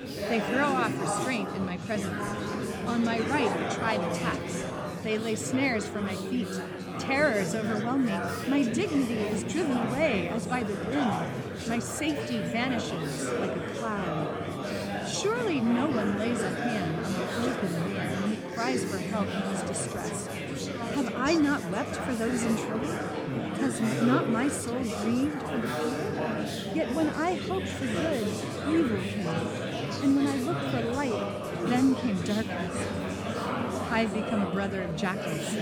they throw off restraint in my presence. On my right, the tribe attacks. They lay snares for my feet. Terrors overwhelm me. My dignity is driven away as by the wind. My safety vanishes like a cloud. Surely no one lays a hand on a broken man when he cries for help in his distress. Have I not wept for those in trouble? Has not my soul grieved for the poor? Yet when I hoped for good, evil came. And when I looked for light, then came darkness. I have become a brother of jackals,